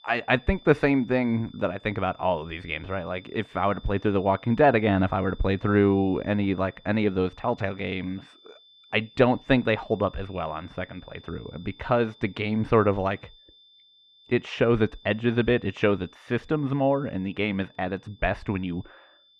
I I think the same thing that I think about all of these games, right? Like if I were to play through The Walking Dead again, if I were to play through any like any of those Telltale games, I don't think they hold up as well on second playthrough because the game sort of like it shows its edges a bit, it shows its systems more, and the game is at its best when you